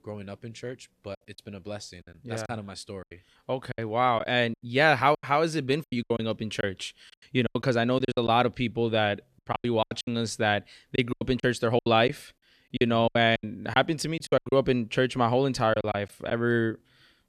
growing up in church, but it's been a blessing, and yeah. that's kind of my story. Okay, wow, and yeah, how how has it been for you growing up in church? You know, because I know there's a lot of people that probably watching us that they grew up in church their whole life, you know, and happened to me too. I grew up in church my whole entire life, ever.